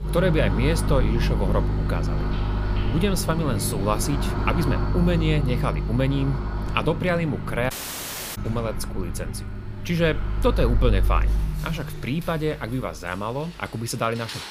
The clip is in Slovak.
ktoré by aj miesto Ježišovo hrobu ukázali. Budem s vami len súhlasiť, aby sme umenie nechali umením a dopriali mu kreatívnu umeleckú licenciu. Čiže toto je úplne fajn. Avšak v prípade, ak by vás zajímalo, ako by sa dali naše